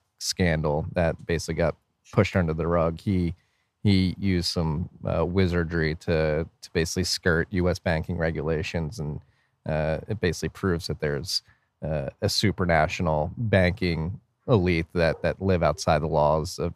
scandal that basically got pushed under the rug. He he used some uh, wizardry to, to basically skirt US banking regulations. And uh, it basically proves that there's uh, a supranational banking elite that that live outside the laws of,